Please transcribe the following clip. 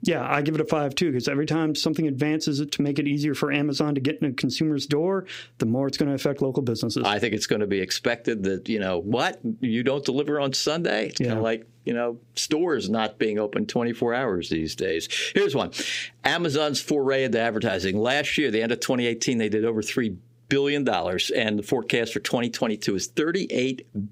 Yeah, I give it a five too, because every time something advances it to make it easier for Amazon to get in a consumer's door, the more it's going to affect local businesses. I think it's going to be expected that, you know, what? You don't deliver on Sunday? It's yeah. kind of like, you know, stores not being open twenty four hours these days. Here's one. Amazon's foray into advertising. Last year, the end of twenty eighteen, they did over three billion billion dollars and the forecast for 2022